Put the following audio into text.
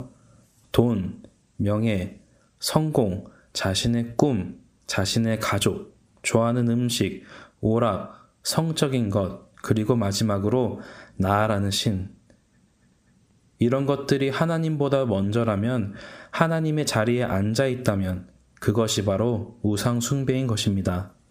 돈, 명예, 성공, 자신의 꿈, 자신의 가족, 좋아하는 음식, 오락, 성적인 것, 그리고 마지막으로 나라는 신. 이런 것들이 하나님보다 먼저라면, 하나님의 자리에 앉아있다면, 그것이 바로 우상숭배인 것입니다.